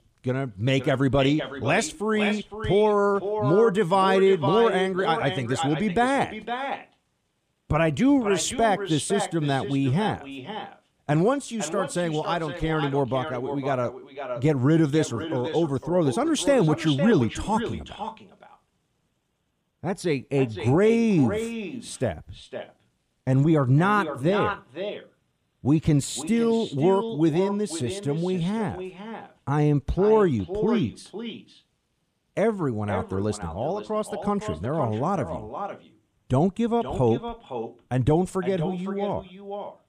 going to make everybody less free, poorer, more divided, more angry. I, I think this will be bad. But I do respect the system that we have. And once you start saying, well, I don't care anymore, Buck. We, we got to get rid of this or, or overthrow this. Understand what you're really talking about. That's a, a grave step. And we are not there. We can still work within the system we have. I implore you, please. Everyone out there listening all across the country. And there are a lot of you. Don't give up hope. And don't forget who you are.